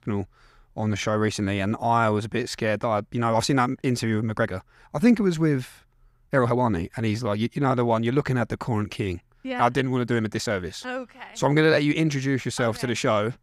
on the show recently, and I was a bit scared that you know I've seen that interview with McGregor. I think it was with Errol Hawani, and he's like, you, you know, the one you're looking at the current king. Yeah. I didn't want to do him a disservice. Okay. So I'm going to let you introduce yourself okay. to the show